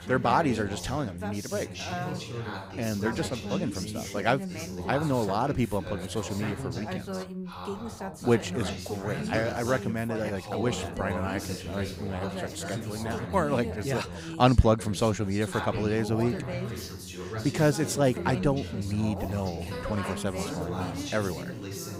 their bodies are just telling them you need a break. Yeah. And they're just unplugging from stuff. Like I've, I even know a lot of people unplugged from social media for weekends. Which is great. I, I recommend it. Like, like I wish Brian and I can we might have to start scheduling that more. Like just yeah. unplug from social media for a couple of days a week, because it's like I don't need to know twenty four seven what's going on everywhere.